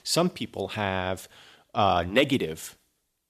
some people have uh, negative